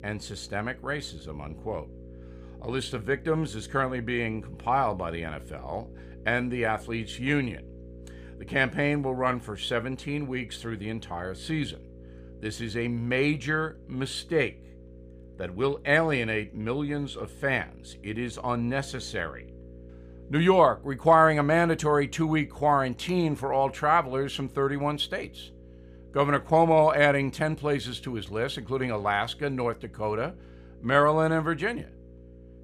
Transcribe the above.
and systemic racism, unquote. A list of victims is currently being compiled by the NFL and the Athletes Union. The campaign will run for 17 weeks through the entire season. This is a major mistake. That will alienate millions of fans. It is unnecessary. New York, requiring a mandatory two week quarantine for all travelers from 31 states. Governor Cuomo adding 10 places to his list, including Alaska, North Dakota, Maryland, and Virginia.